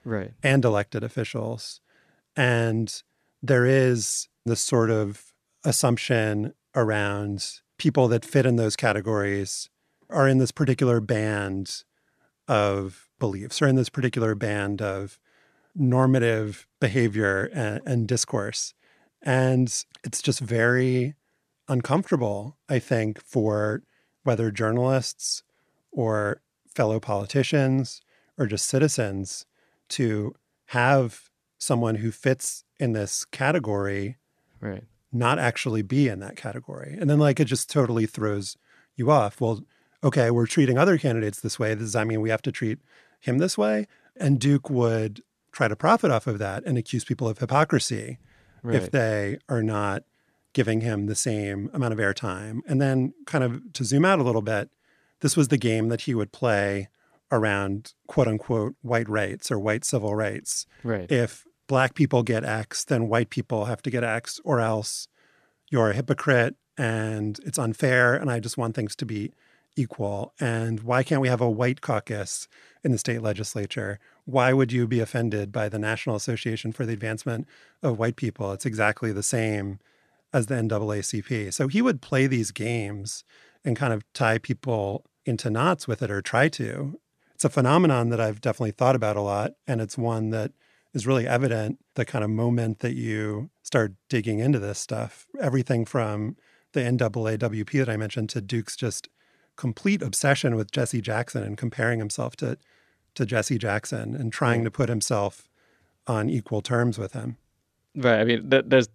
right. and elected officials. And there is this sort of assumption around people that fit in those categories are in this particular band of beliefs or in this particular band of normative behavior and, and discourse. And it's just very uncomfortable, I think, for whether journalists or fellow politicians or just citizens to have someone who fits in this category right. not actually be in that category. And then like it just totally throws you off. Well, okay, we're treating other candidates this way. This is, I mean we have to treat him this way. And Duke would try to profit off of that and accuse people of hypocrisy right. if they are not giving him the same amount of airtime and then kind of to zoom out a little bit this was the game that he would play around quote unquote white rights or white civil rights right. if black people get x then white people have to get x or else you're a hypocrite and it's unfair and i just want things to be Equal. And why can't we have a white caucus in the state legislature? Why would you be offended by the National Association for the Advancement of White People? It's exactly the same as the NAACP. So he would play these games and kind of tie people into knots with it or try to. It's a phenomenon that I've definitely thought about a lot. And it's one that is really evident the kind of moment that you start digging into this stuff. Everything from the NAAWP that I mentioned to Duke's just complete obsession with Jesse Jackson and comparing himself to to Jesse Jackson and trying to put himself on equal terms with him right. I mean, there's